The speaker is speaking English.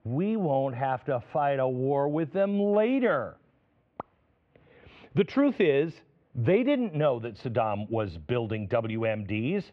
we won't have to fight a war with them later. The truth is, they didn't know that Saddam was building WMDs,